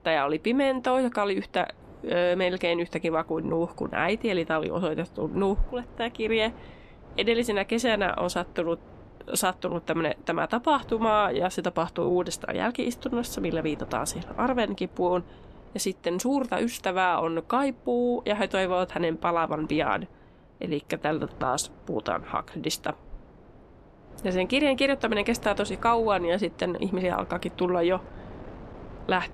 oli Pimento, joka oli yhtä, ö, melkein yhtä kiva kuin nuuhkun äiti, eli tämä oli osoitettu nuuhkulle tämä kirje. Edellisenä kesänä on sattunut sattunut tämä tapahtuma ja se tapahtuu uudestaan jälkiistunnossa, millä viitataan siihen arven kipuun. Ja sitten suurta ystävää on Kaipuu ja he toivovat hänen palavan pian. Eli tältä taas puhutaan Hagridista. Ja sen kirjan kirjoittaminen kestää tosi kauan ja sitten ihmisiä alkaakin tulla jo